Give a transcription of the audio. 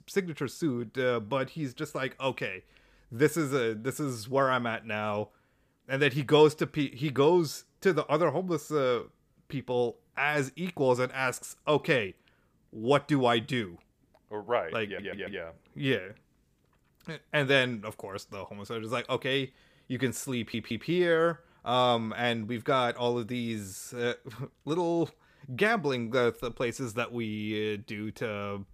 signature suit, uh, but he's just like, okay, this is a this is where I'm at now, and then he goes to pe- he goes to the other homeless uh, people as equals and asks, okay, what do I do? Oh, right? Like, yeah, yeah. And then, of course, the homosocial is like, "Okay, you can sleep here, um, and we've got all of these uh, little gambling th- places that we uh, do to